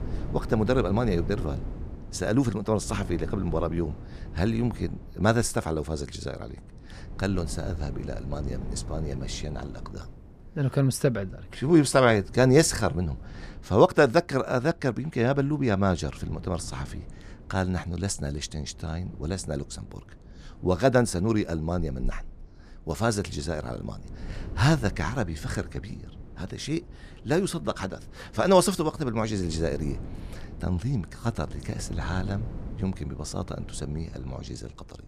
وقتها مدرب المانيا يوديرفال سالوه في المؤتمر الصحفي اللي قبل المباراه بيوم هل يمكن ماذا ستفعل لو فازت الجزائر عليك؟ قال لهم ساذهب الى المانيا من اسبانيا مشيا على الاقدام. لانه كان مستبعد ذلك. شو مستبعد؟ كان يسخر منهم. فوقت اتذكر اتذكر يمكن يا ماجر في المؤتمر الصحفي قال نحن لسنا لشتنشتاين ولسنا لوكسمبورغ وغدا سنري المانيا من نحن. وفازت الجزائر على المانيا. هذا كعربي فخر كبير، هذا شيء لا يصدق حدث، فانا وصفته وقتها بالمعجزه الجزائريه. تنظيم قطر لكاس العالم يمكن ببساطه ان تسميه المعجزه